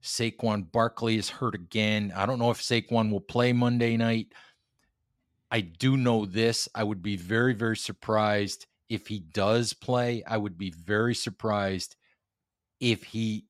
Saquon Barkley is hurt again. I don't know if Saquon will play Monday night. I do know this. I would be very, very surprised if he does play. I would be very surprised if he.